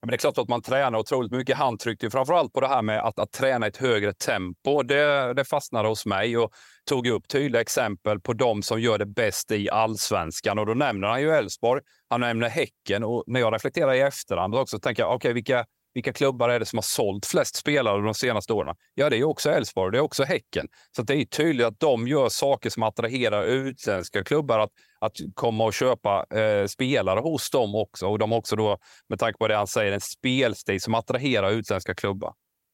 men det är klart att man tränar otroligt mycket. handtryck, framförallt på det här med att, att träna i ett högre tempo. Det, det fastnade hos mig och tog upp tydliga exempel på de som gör det bäst i allsvenskan. Och då nämner han ju Elsborg, han nämner Häcken och när jag reflekterar i efterhand så tänker jag, okej, okay, vilka vilka klubbar är det som har sålt flest spelare de senaste åren? Ja, det är ju också Elfsborg, det är också Häcken. Så det är tydligt att de gör saker som attraherar utländska klubbar att, att komma och köpa eh, spelare hos dem också. Och de har också, då, med tanke på det han säger, en spelstil som attraherar utländska klubbar.